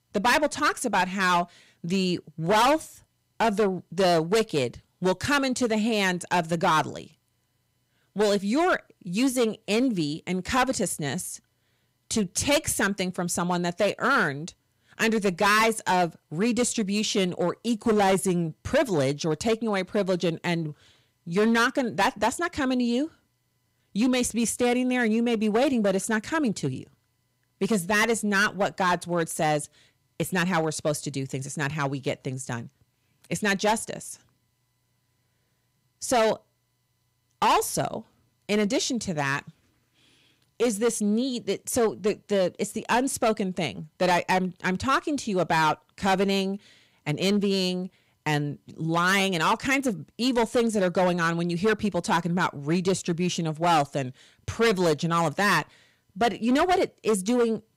The Bible talks about how the wealth of the, the wicked will come into the hands of the godly. Well, if you're using envy and covetousness to take something from someone that they earned, under the guise of redistribution or equalizing privilege or taking away privilege and, and you're not gonna that that's not coming to you. You may be standing there and you may be waiting, but it's not coming to you because that is not what God's word says. It's not how we're supposed to do things, it's not how we get things done, it's not justice. So also in addition to that is this need that so the the it's the unspoken thing that i am I'm, I'm talking to you about covening and envying and lying and all kinds of evil things that are going on when you hear people talking about redistribution of wealth and privilege and all of that but you know what it is doing